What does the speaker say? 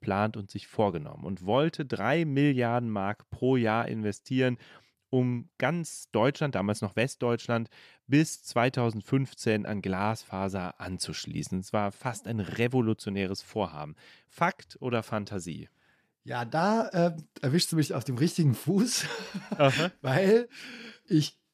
und sich vorgenommen und wollte drei Milliarden Mark pro Jahr investieren, um ganz Deutschland, damals noch Westdeutschland, bis 2015 an Glasfaser anzuschließen. Es war fast ein revolutionäres Vorhaben. Fakt oder Fantasie? Ja, da äh, erwischst du mich auf dem richtigen Fuß, weil ich